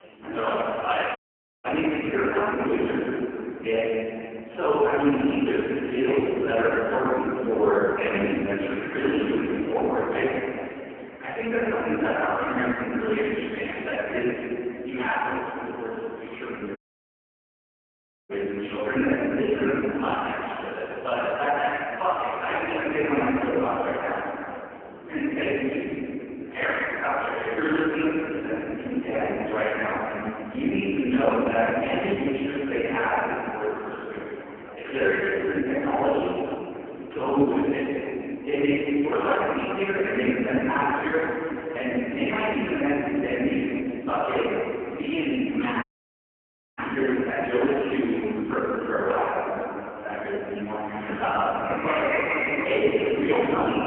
And they're like, What? And they think you're a fucking wizard. Yep. So, I mean, these are skills that are important for any century really moving forward. I, I think that's something that our parents didn't really understand. That is, you have to look towards the future when you're raising children. And this isn't the podcast for this, but nope. uh, fuck it. I'm going to stand on my soapbox right now and say, you parents out there, if you're listening to the sexy game daddies right now, mm-hmm. you need to know that any interest they have is worth pursuing. If for they're sure. interested in technology, go with it. It makes your life easier, it makes them happier. And they might be the next dendy fucking being masters at Dota 2 for, for a while. He's not that good anymore. Um, but making real money,